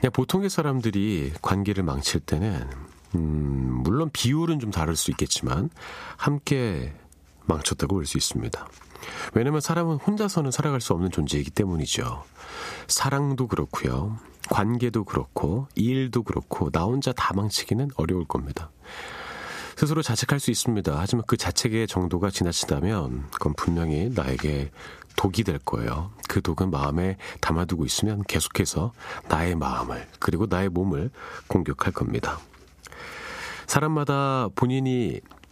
보통의 사람들이 관계를 망칠 때는 음 물론 비율은 좀 다를 수 있겠지만 함께. 망쳤다고 볼수 있습니다. 왜냐하면 사람은 혼자서는 살아갈 수 없는 존재이기 때문이죠. 사랑도 그렇고요. 관계도 그렇고 일도 그렇고 나 혼자 다 망치기는 어려울 겁니다. 스스로 자책할 수 있습니다. 하지만 그 자책의 정도가 지나친다면 그건 분명히 나에게 독이 될 거예요. 그 독은 마음에 담아두고 있으면 계속해서 나의 마음을 그리고 나의 몸을 공격할 겁니다. 사람마다 본인이